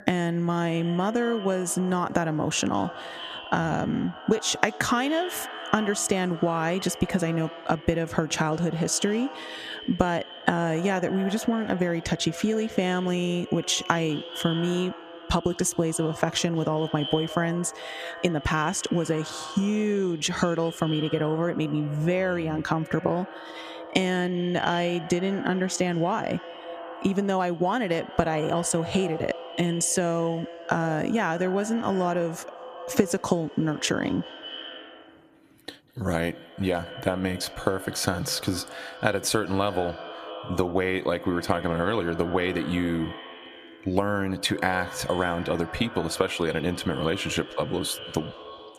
and my mother was not that emotional um, which i kind of understand why just because i know a bit of her childhood history but uh, yeah that we just weren't a very touchy feely family which i for me public displays of affection with all of my boyfriends in the past was a huge hurdle for me to get over it made me very uncomfortable and i didn't understand why even though i wanted it but i also hated it and so uh, yeah there wasn't a lot of physical nurturing right yeah that makes perfect sense because at a certain level the way, like we were talking about earlier, the way that you learn to act around other people, especially at an intimate relationship level, is the,